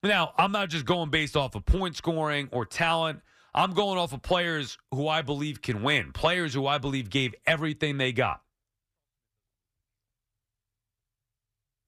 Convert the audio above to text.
Now, I'm not just going based off of point scoring or talent. I'm going off of players who I believe can win, players who I believe gave everything they got.